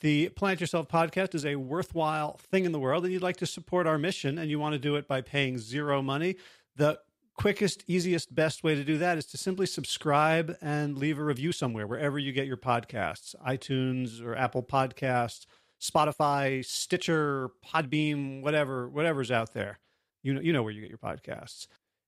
the Plant Yourself podcast is a worthwhile thing in the world and you'd like to support our mission and you want to do it by paying zero money, the quickest, easiest, best way to do that is to simply subscribe and leave a review somewhere, wherever you get your podcasts iTunes or Apple Podcasts, Spotify, Stitcher, Podbeam, whatever, whatever's out there. You know, you know where you get your podcasts.